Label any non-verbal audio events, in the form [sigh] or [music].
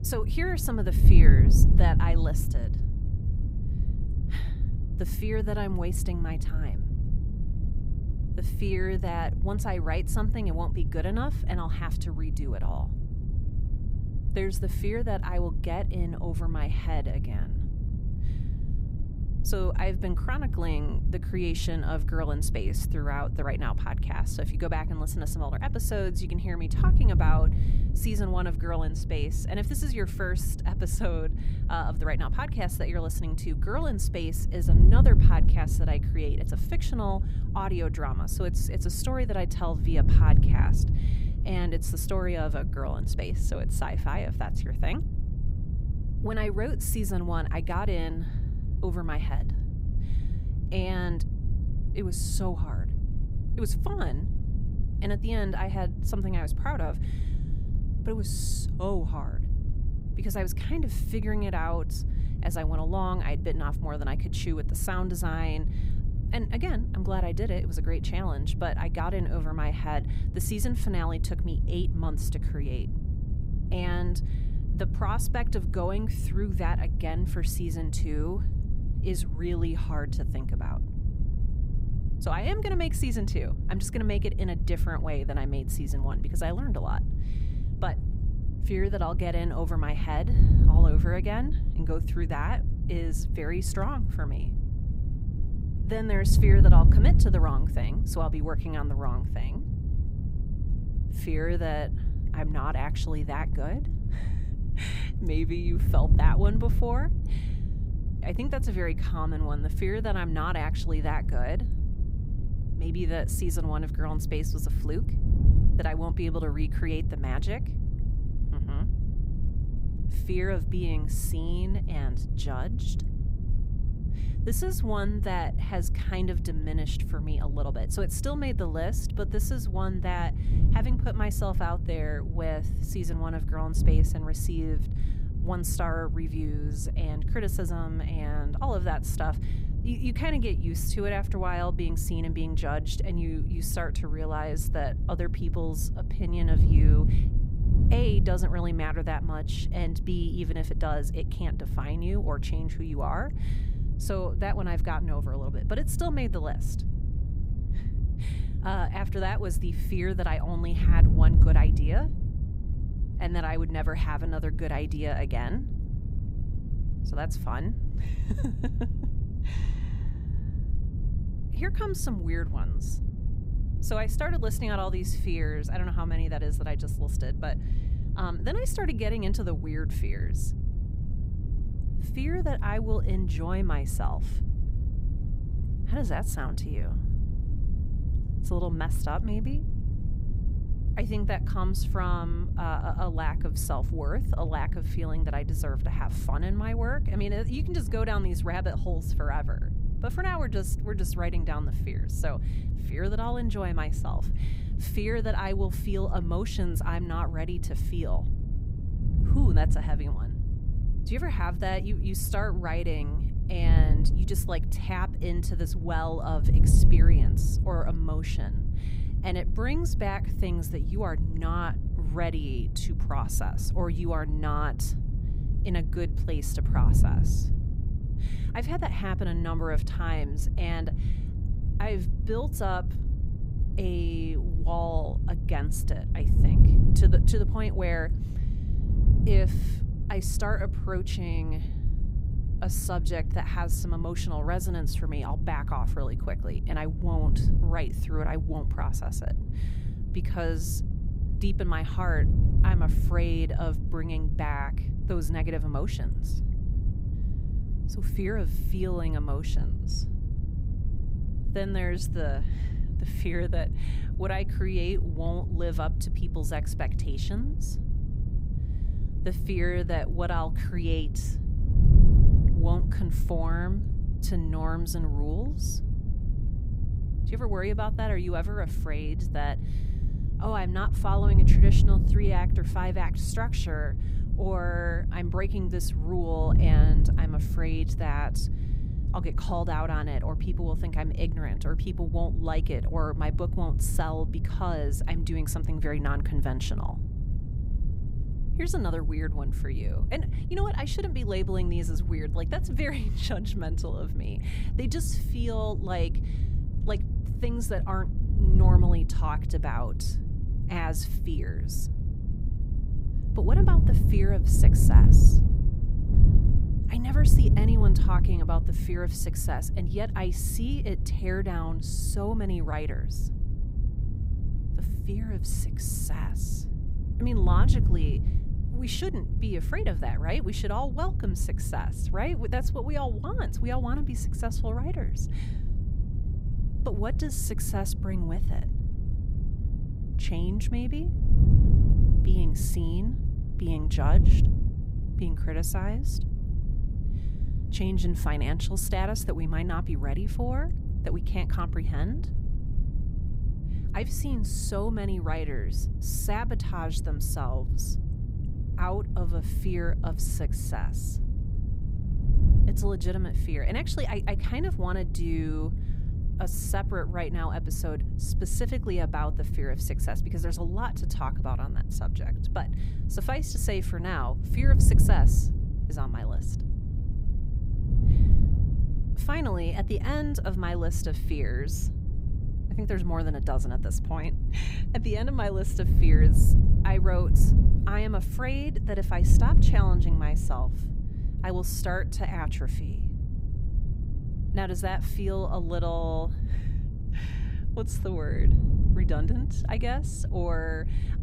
So here are some of the fears that I listed the fear that I'm wasting my time. The fear that once I write something, it won't be good enough and I'll have to redo it all. There's the fear that I will get in over my head again. So I've been chronicling the creation of Girl in Space throughout the Right Now podcast. So if you go back and listen to some older episodes, you can hear me talking about season one of Girl in Space. And if this is your first episode uh, of the Right Now podcast that you're listening to, Girl in Space is another podcast that I create. It's a fictional audio drama, so it's it's a story that I tell via podcast, and it's the story of a girl in space, so it's sci-fi if that's your thing. When I wrote season one, I got in. Over my head. And it was so hard. It was fun. And at the end, I had something I was proud of. But it was so hard because I was kind of figuring it out as I went along. I had bitten off more than I could chew with the sound design. And again, I'm glad I did it. It was a great challenge. But I got in over my head. The season finale took me eight months to create. And the prospect of going through that again for season two. Is really hard to think about. So, I am gonna make season two. I'm just gonna make it in a different way than I made season one because I learned a lot. But fear that I'll get in over my head all over again and go through that is very strong for me. Then there's fear that I'll commit to the wrong thing, so I'll be working on the wrong thing. Fear that I'm not actually that good. [laughs] Maybe you felt that one before. I think that's a very common one. The fear that I'm not actually that good. Maybe that season one of Girl in Space was a fluke, that I won't be able to recreate the magic. Mm-hmm. Fear of being seen and judged. This is one that has kind of diminished for me a little bit. So it still made the list, but this is one that having put myself out there with season one of Girl in Space and received. One star reviews and criticism, and all of that stuff, you, you kind of get used to it after a while, being seen and being judged. And you, you start to realize that other people's opinion of you, A, doesn't really matter that much. And B, even if it does, it can't define you or change who you are. So that one I've gotten over a little bit, but it still made the list. Uh, after that was the fear that I only had one good idea and that i would never have another good idea again so that's fun [laughs] here comes some weird ones so i started listing out all these fears i don't know how many that is that i just listed but um, then i started getting into the weird fears fear that i will enjoy myself how does that sound to you it's a little messed up maybe i think that comes from a, a lack of self-worth a lack of feeling that i deserve to have fun in my work i mean you can just go down these rabbit holes forever but for now we're just we're just writing down the fears so fear that i'll enjoy myself fear that i will feel emotions i'm not ready to feel whew that's a heavy one do you ever have that you you start writing and you just like tap into this well of experience or emotion and it brings back things that you are not ready to process or you are not in a good place to process? I've had that happen a number of times and I've built up a wall against it, I think, to the to the point where if i start approaching a subject that has some emotional resonance for me i'll back off really quickly and i won't write through it i won't process it because deep in my heart i'm afraid of bringing back those negative emotions so fear of feeling emotions then there's the, the fear that what i create won't live up to people's expectations the fear that what i'll create won't conform to norms and rules do you ever worry about that are you ever afraid that oh i'm not following a traditional three act or five act structure or i'm breaking this rule and i'm afraid that i'll get called out on it or people will think i'm ignorant or people won't like it or my book won't sell because i'm doing something very nonconventional Here's another weird one for you. And you know what? I shouldn't be labeling these as weird. Like, that's very judgmental of me. They just feel like, like things that aren't normally talked about as fears. But what about the fear of success? I never see anyone talking about the fear of success, and yet I see it tear down so many writers. The fear of success. I mean, logically, we shouldn't be afraid of that, right? We should all welcome success, right? That's what we all want. We all want to be successful writers. But what does success bring with it? Change, maybe? Being seen, being judged, being criticized? Change in financial status that we might not be ready for, that we can't comprehend? I've seen so many writers sabotage themselves. Out of a fear of success. It's a legitimate fear. And actually, I, I kind of want to do a separate right now episode specifically about the fear of success because there's a lot to talk about on that subject. But suffice to say, for now, fear of success is on my list. Finally, at the end of my list of fears, I think there's more than a dozen at this point. At the end of my list of fears, I wrote, I am afraid that if I stop challenging myself I will start to atrophy. Now does that feel a little what's the word redundant I guess or